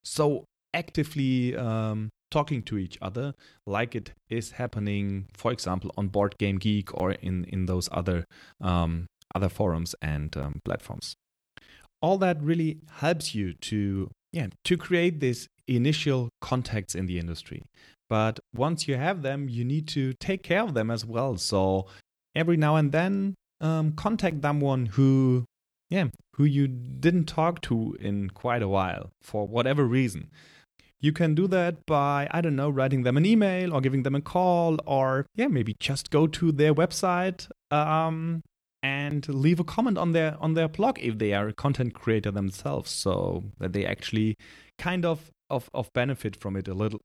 so actively um, talking to each other, like it is happening, for example, on board game geek or in, in those other um, other forums and um, platforms. All that really helps you to yeah to create these initial contacts in the industry. But once you have them, you need to take care of them as well. So every now and then, um, contact someone who yeah. who you didn't talk to in quite a while for whatever reason you can do that by i don't know writing them an email or giving them a call or yeah maybe just go to their website um, and leave a comment on their on their blog if they're a content creator themselves so that they actually kind of, of of benefit from it a little